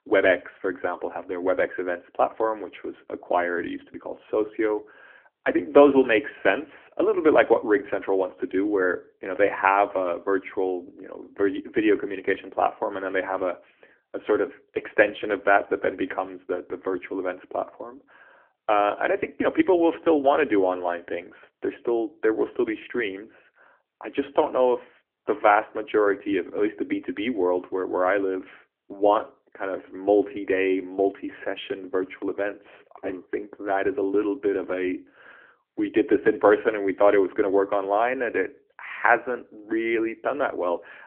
WebEx, for example, have their WebEx events platform, which was acquired. It used to be called Socio. I think those will make sense a little bit like what Ring Central wants to do, where you know they have a virtual you know vir- video communication platform, and then they have a, a sort of extension of that that then becomes the the virtual events platform. Uh, and I think you know people will still want to do online things. There's still there will still be streams. I just don't know if the vast majority of at least the B two B world where where I live want kind of multi day, multi session virtual events. Mm. I think that is a little bit of a, we did this in person and we thought it was going to work online and it hasn't really done that well.